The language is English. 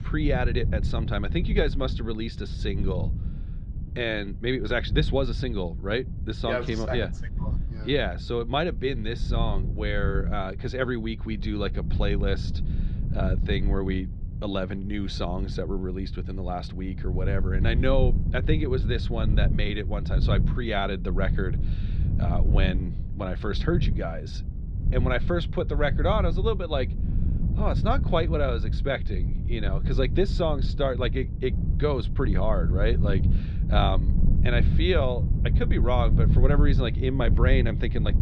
pre added it at some time. I think you guys must have released a single and maybe it was actually this was a single right this song yeah, it was came out yeah. yeah Yeah, so it might have been this song where uh because every week we do like a playlist uh thing where we 11 new songs that were released within the last week or whatever and i know i think it was this one that made it one time so i pre-added the record uh when when i first heard you guys and when i first put the record on i was a little bit like oh it's not quite what i was expecting you know because like this song start like it, it goes pretty hard right like um and i feel i could be wrong but for whatever reason like in my brain i'm thinking like